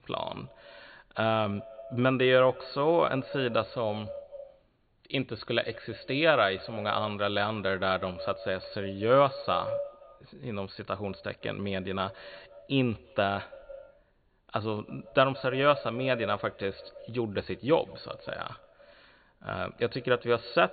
plan. Men det är också en sida som inte skulle existera i så många andra länder där de så att säga seriösa, inom citationstecken, medierna inte Alltså, där de seriösa medierna faktiskt gjorde sitt jobb, så att säga. Jag tycker att vi har